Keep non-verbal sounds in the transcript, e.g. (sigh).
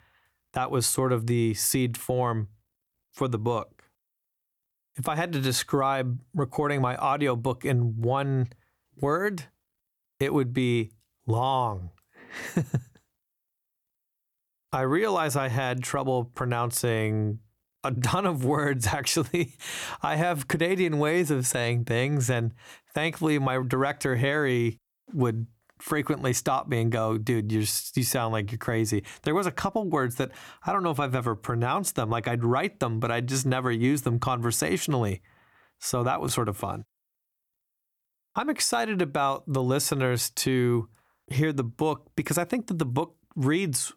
that was sort of the seed form for the book. If I had to describe recording my audiobook in one word, it would be long. (laughs) I realize I had trouble pronouncing a ton of words. Actually, (laughs) I have Canadian ways of saying things, and thankfully, my director Harry would frequently stop me and go, "Dude, you you sound like you're crazy." There was a couple words that I don't know if I've ever pronounced them. Like I'd write them, but i just never use them conversationally. So that was sort of fun. I'm excited about the listeners to hear the book because I think that the book reads